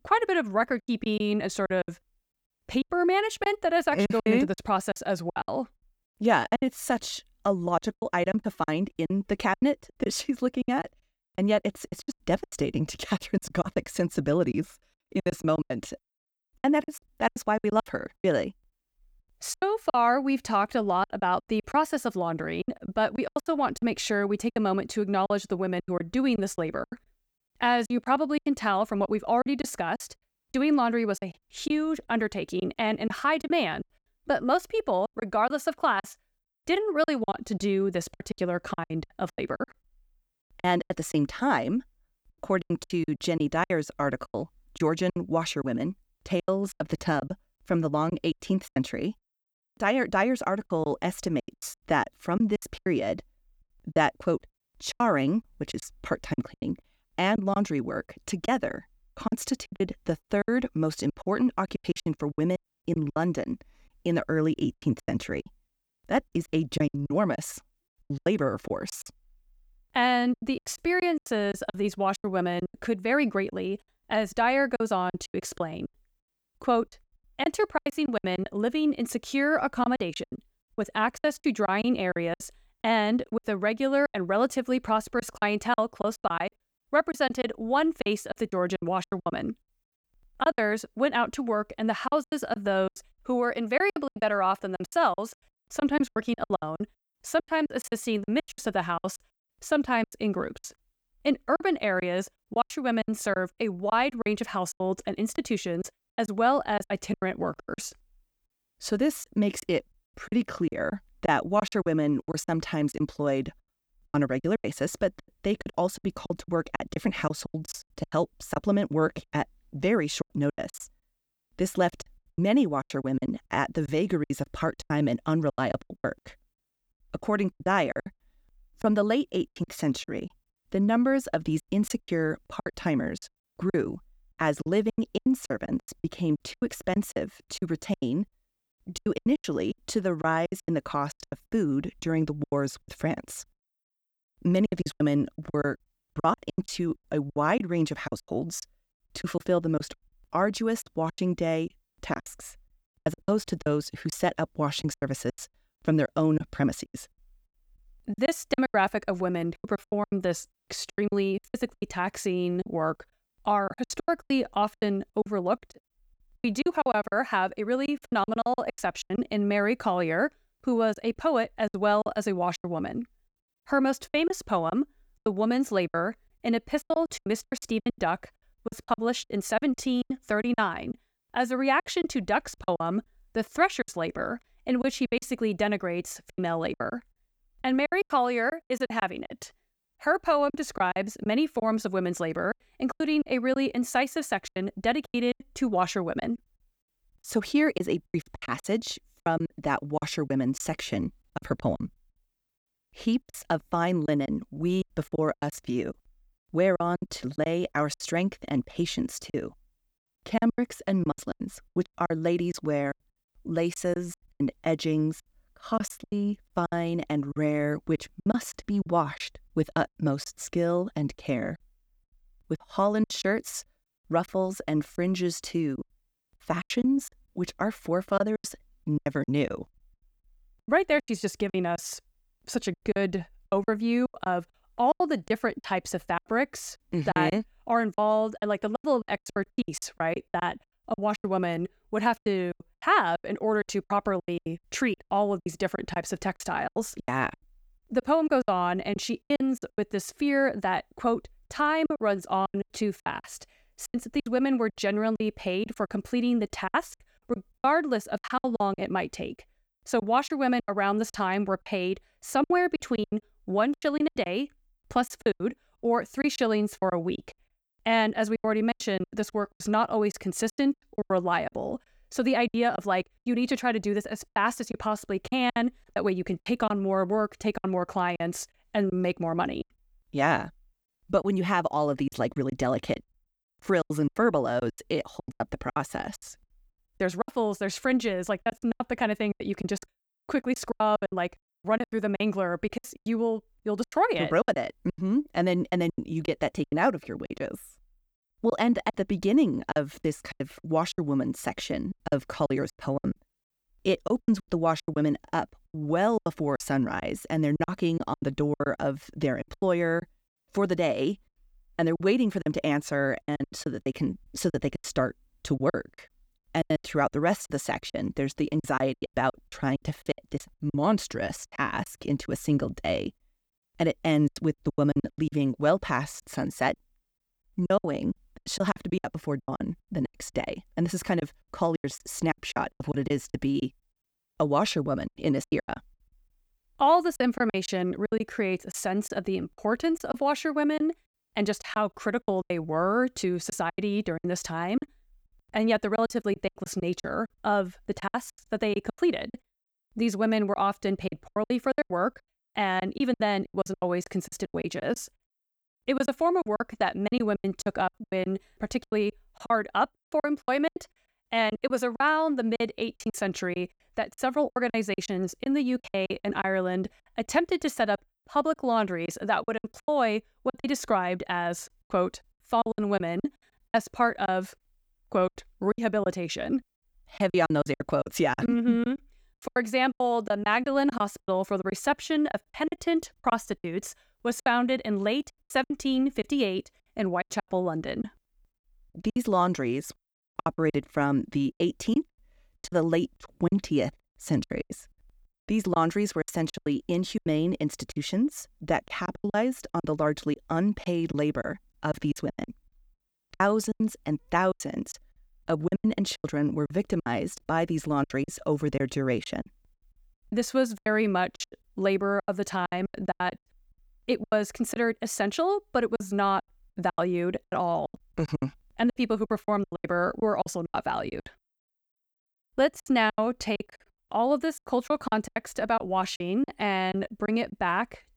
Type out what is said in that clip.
quite a bit of record keeping a sort of paper management that is actually mm-hmm. going into this process as well yeah and it's such a logical item to find in the cabinet that she's looking at and yet it's it's just devastating to Catherine's gothic sensibilities in this moment and that is that is why we love her really so far we've talked a lot about the process of laundering but we also want to make sure we take a moment to acknowledge the women who are doing this labor as you probably can tell from what we've already discussed doing laundry was a huge undertaking and in high demand but most people regardless of class didn't really want to do this particular kind of labor and at the same time according to jenny dyer's article georgian washerwomen tales of the tub from the long eighteenth century Dyer, dyer's article estimates that from this period that quote charring which is part-time cleaning and laundry work together constituted the third most important occupation for women in london in the early eighteenth century that is a ginormous labor force. and the experiences of these washerwomen could vary greatly as dyer goes on to explain quote enterprising women living in secure accommodation with access to drying areas and with a regular and relatively prosperous clientele close by. Represented one face of the Georgian washerwoman. Others went out to work in the houses of those who were invariably better off than themselves, sometimes working alone, sometimes assisting the mistress of the house, sometimes in groups. In urban areas, washerwomen served a wide range of households and institutions, as well as itinerant workers. So, this makes it pretty clear that washerwomen were sometimes employed. On a regular basis, but that they could also be called to work at different households to help supplement work at very short notice. This left many washerwomen at the vagaries of part time and unreliable work. According to Dyer, from the late 18th century, the numbers of these insecure part timers grew as living in servants became too expensive to retain, due initially to the rise in the cost of food during the wars with France. Many of these women were brought into a wide range of households to fulfill the most arduous washing day tasks, as opposed to those who set up washing services from their own premises. This demographic of women who perform this extremely physically taxing work are historically often overlooked. We do, however, have a really phenomenal exception in Mary Collier, who was a poet as well as a washerwoman. Her most famous poem, The Woman's Labor, an epistle to Mr. Stephen Duck, was published in 1739 as a reaction to Duck's poem, The Thresher's Labor, in which he basically denigrates female labor. And Mary Collier isn't having it. Her poem describes many forms of women's labor, including a really incisive section dedicated to washerwomen. So here is a brief passage from that washerwomen section of her poem. Heaps of fine linen we before us view, whereon to lay our strength and patience too. Cambrics and muslins, which our ladies wear, laces and edgings, costly, fine, and rare, which must be washed with utmost skill and care. With holland shirts, ruffles, and fringes too, fashions which our forefathers never knew. Right there, she's just giving us. Such a good overview of all the different types of fabrics mm-hmm. that are involved, and like the level of expertise, right, that a washerwoman would have to have in order to properly treat all of these different types of textiles. Yeah. The poem goes on, and she ends with this fear that, quote, time runs on too fast, since these women were generally paid for completing the task, regardless of how long it might take. So, washerwomen around this time were paid. Somewhere between one shilling a day plus food or three shillings for a week. And as we've already mentioned, this work was not always consistent or reliable. So the idea of like, you need to try to do this as fast as you possibly can. That way you can take on more work, take on more clients, and make more money. Yeah. But when you have all of these like really delicate frills and furbelows, it holds up the process. There's ruffles, there's fringes. Like, that's not the kind of thing that you can just quickly scrub and like, run it through the mangler because you will you'll destroy it you'll ruin it mm-hmm. and then and then you get that taken out of your wages well and at the beginning of this kind of washerwoman section of collier's poem it opens with the washerwomen up well before sunrise and they're knocking on the door of their employer for the day and they're waiting for them to answer and so that they can so that they can start to work and then throughout the rest of the section, there's the anxiety about trying to fit this monstrous task into a single day. And it ends with the woman leaving well past sunset, knowing that she'll have to be up before dawn the next day. And this is kind of Collier's snapshot of what it is to be a washerwoman in this era. All this information really creates a sense of the importance of washerwomen and just how critical they were to society during this time. And yet, the relatively thankless nature of the tasks that they completed. These women were often paid poorly for their work, and even then, it wasn't always consistent wages. It was a form of work that many women took up when particularly hard up for employment. And it was around the mid 18th century that several organizations in the UK and Ireland attempted to set up public laundries that would employ what they described as, quote, fallen women as part of. Quote, rehabilitation. Heavy on those air quotes, yeah. Mm-hmm. For example, the Magdalen Hospital for the Reception of Penitent Prostitutes was founded in late 1758 in Whitechapel, London. These laundries operated from the 18th to the late 20th centuries. These laundries were essentially inhumane institutions that capitalized on the largely unpaid labor of these women. Thousands and thousands of women and children were victimized by these laundries over their duration. This was very much labor of the time that it was considered essential, but it was not valued at all. Mm-hmm. And the people who performed the labor were also not valued. Let's now take all of this cultural context about washing and bring it back